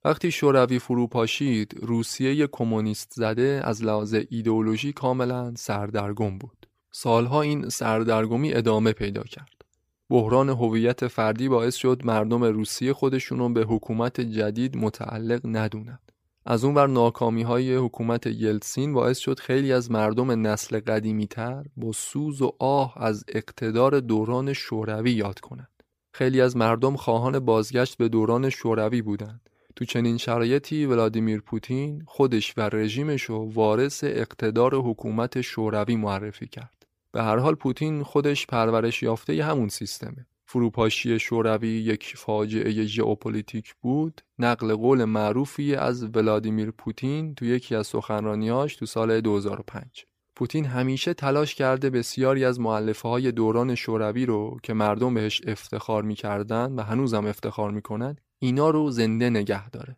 وقتی شوروی فروپاشید، روسیه کمونیست زده از لحاظ ایدئولوژی کاملا سردرگم بود. سالها این سردرگمی ادامه پیدا کرد. بحران هویت فردی باعث شد مردم روسیه خودشون به حکومت جدید متعلق ندونند. از اون بر ناکامی های حکومت یلسین باعث شد خیلی از مردم نسل قدیمی تر با سوز و آه از اقتدار دوران شوروی یاد کنند. خیلی از مردم خواهان بازگشت به دوران شوروی بودند. تو چنین شرایطی ولادیمیر پوتین خودش و رژیمش رو وارث اقتدار حکومت شوروی معرفی کرد. به هر حال پوتین خودش پرورش یافته ی همون سیستمه. فروپاشی شوروی یک فاجعه ژئوپلیتیک بود نقل قول معروفی از ولادیمیر پوتین تو یکی از سخنرانی‌هاش تو سال 2005 پوتین همیشه تلاش کرده بسیاری از معلفه های دوران شوروی رو که مردم بهش افتخار میکردن و هنوزم افتخار می‌کنند، اینا رو زنده نگه داره